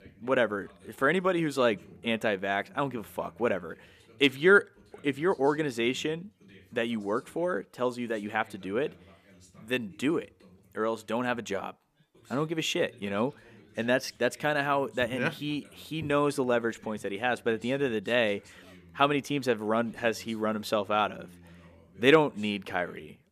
Whatever. For anybody who's like anti-vax, I don't give a fuck. Whatever. If your if your organization that you work for tells you that you have to do it, then do it, or else don't have a job. I don't give a shit. You know. And that's that's kind of how that and yeah. he, he knows the leverage points that he has. But at the end of the day, how many teams have run? Has he run himself out of? They don't need Kyrie.